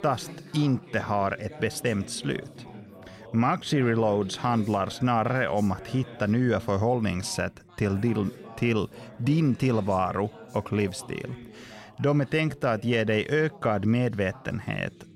inte har ett bestämt slut. Maxi-reloads handlar snarare om att hitta nya förhållningssätt till, dil, till din tillvaro och livsstil. De är tänkta att ge dig ökad medvetenhet